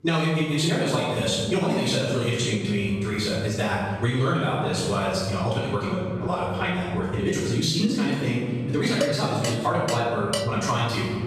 now in in in scenarios like this you know one thing that you said that was really interesting to me teresa is that where you learned about this was you know ultimately working with a lot of high net worth individuals so you see mm-hmm. this kind of thing the reason i bring this up is because part of what we're what i'm trying to